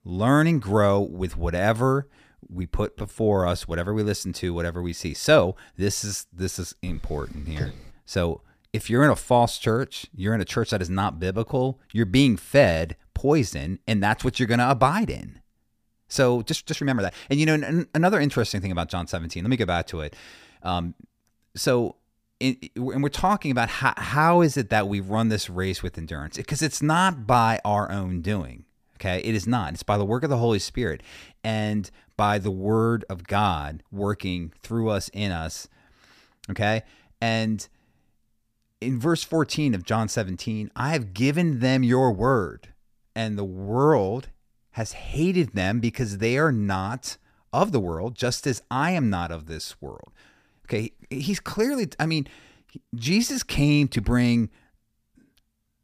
learn and grow with whatever we put before us, whatever we listen to, whatever we see. So this is this is important here. So if you're in a false church, you're in a church that is not biblical, you're being fed poison, and that's what you're gonna abide in. So just, just remember that. And you know, n- another interesting thing about John 17, let me get back to it. Um, so, and in, in we're talking about how, how is it that we run this race with endurance? Because it, it's not by our own doing, okay? It is not. It's by the work of the Holy Spirit and by the word of God working through us, in us, okay? And in verse 14 of John 17, I have given them your word and the world has hated them because they are not of the world just as i am not of this world okay he's clearly i mean jesus came to bring